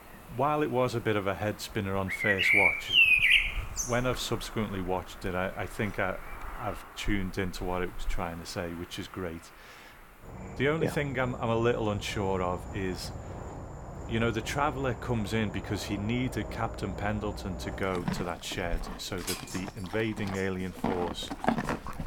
while it was a bit of a head spinner on face watch when I've subsequently watched it, I, I think I, I've tuned into what it was trying to say, which is great. The only yeah. thing I'm, I'm a little unsure of is you know, the traveler comes in because he needed Captain Pendleton to go to that shed so that the invading alien force